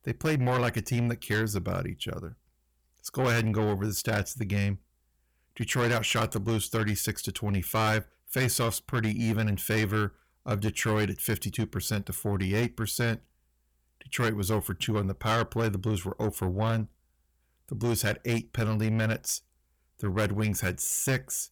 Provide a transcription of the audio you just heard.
They played more like a team that cares about each other. Let's go ahead and go over the stats of the game. Detroit outshot the Blues 36 to 25. Faceoffs pretty even in favor of Detroit at 52% to 48%. Detroit was 0 for two on the power play. The Blues were 0 for one. The Blues had eight penalty minutes. The Red Wings had six